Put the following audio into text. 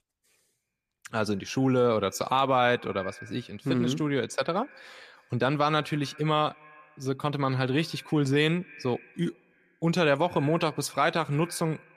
Also in die Schule oder zur Arbeit oder was weiß ich, ins Fitnessstudio mhm. etc. Und dann war natürlich immer, so konnte man halt richtig cool sehen, so unter der Woche, Montag bis Freitag, Nutzung